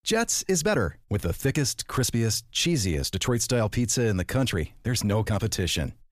Jet's is better with the thickest, crispiest, cheesiest Detroit-style pizza in the country. There's no competition.